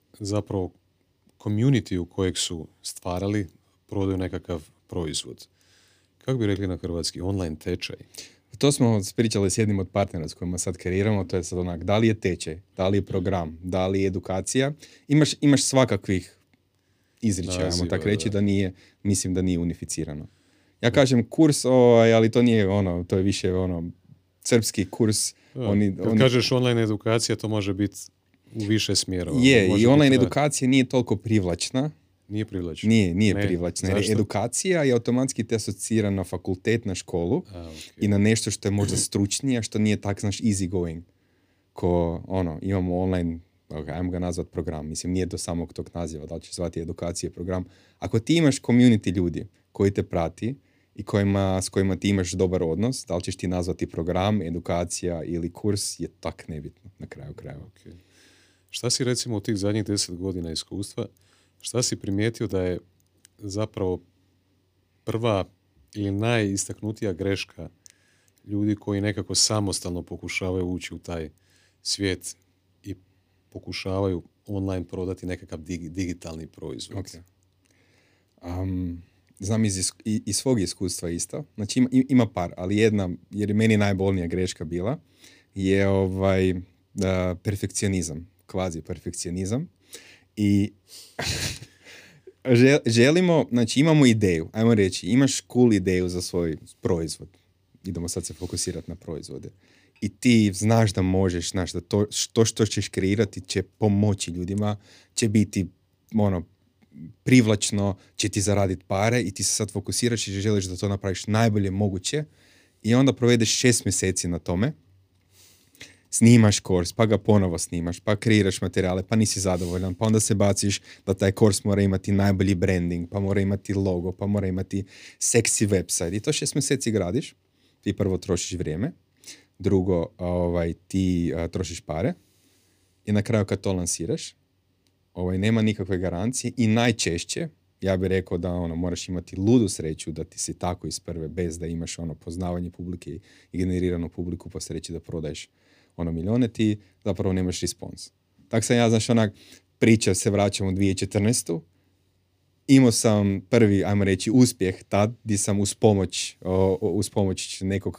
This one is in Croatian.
zapravo community u kojeg su stvarali prodaju nekakav proizvod kako bi rekli na hrvatski online tečaj to smo pričali s jednim od partnera s kojima sad kariramo, to je sad onak da li je tečaj da li je program da li je edukacija imaš, imaš svakakvih izričaja ajmo tako reći da, da. da nije mislim da nije unificirano ja da. kažem kurs oaj, ali to nije ono to je više ono crpski kurs da, oni, Kad oni... kažeš online edukacija to može biti u više smjeru je može i online biti, edukacija nije toliko privlačna nije privlačno. Nije, nije privlačno. edukacija je automatski te asocira na fakultet, na školu A, okay. i na nešto što je možda stručnije, što nije tak, znaš, easy going. Ko, ono, imamo online, okay, ajmo ga nazvat program, mislim, nije do samog tog naziva, da li će zvati edukacije program. Ako ti imaš community ljudi koji te prati i kojima, s kojima ti imaš dobar odnos, da li ćeš ti nazvati program, edukacija ili kurs, je tak nebitno na kraju krajeva. Okay. Što Šta si recimo u tih zadnjih deset godina iskustva Šta si primijetio da je zapravo prva ili najistaknutija greška ljudi koji nekako samostalno pokušavaju ući u taj svijet i pokušavaju online prodati nekakav dig- digitalni proizvod. Okay. Um, znam iz, isku- iz svog iskustva isto. Znači, ima par, ali jedna jer je meni najbolnija greška bila, je ovaj uh, perfekcionizam. kvazi perfekcionizam. I želimo, znači imamo ideju, ajmo reći imaš cool ideju za svoj proizvod, idemo sad se fokusirati na proizvode i ti znaš da možeš, znaš da to što, što ćeš kreirati će pomoći ljudima, će biti ono, privlačno, će ti zaraditi pare i ti se sad fokusiraš i želiš da to napraviš najbolje moguće i onda provedeš šest mjeseci na tome snimaš kurs, pa ga ponovo snimaš, pa kreiraš materijale, pa nisi zadovoljan, pa onda se baciš da taj kurs mora imati najbolji branding, pa mora imati logo, pa mora imati seksi website. I to šest mjeseci gradiš, ti prvo trošiš vrijeme, drugo ovaj, ti uh, trošiš pare i na kraju kad to lansiraš, ovaj, nema nikakve garancije i najčešće, ja bih rekao da ono, moraš imati ludu sreću da ti se tako isprve bez da imaš ono poznavanje publike i generiranu publiku po sreći da prodaješ ono milijone, ti zapravo nemaš respons. Tako sam ja, znaš, onak, priča se vraćam u 2014. Imao sam prvi, ajmo reći, uspjeh tad, gdje sam uz pomoć, o, o, uz pomoć nekog